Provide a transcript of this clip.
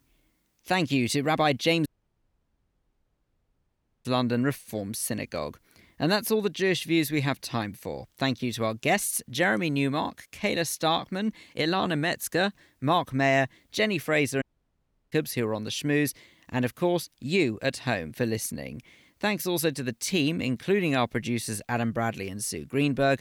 Thank you to Rabbi James London Reform Synagogue. And that's all the Jewish views we have time for. Thank you to our guests, Jeremy Newmark, Kayla Starkman, Ilana Metzger, Mark Mayer, Jenny Fraser Jacobs, who are on the schmooze. And of course, you at home for listening. Thanks also to the team, including our producers Adam Bradley and Sue Greenberg.